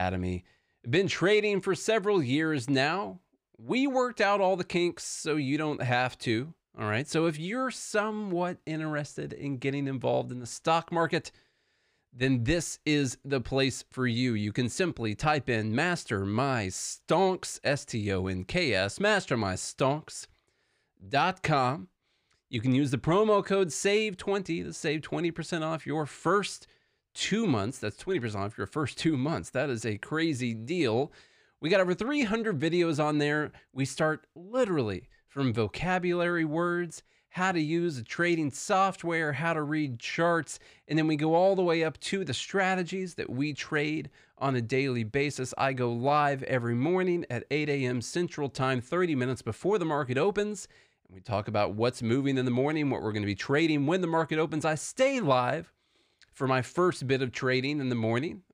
been trading for several years now we worked out all the kinks so you don't have to all right so if you're somewhat interested in getting involved in the stock market then this is the place for you you can simply type in master my stonks s-t-o-n-k-s master my you can use the promo code save 20 to save 20% off your first two months, that's 20% off your first two months. That is a crazy deal. We got over 300 videos on there. We start literally from vocabulary words, how to use a trading software, how to read charts, and then we go all the way up to the strategies that we trade on a daily basis. I go live every morning at 8 a.m. central time, 30 minutes before the market opens, and we talk about what's moving in the morning, what we're gonna be trading when the market opens. I stay live for my first bit of trading in the morning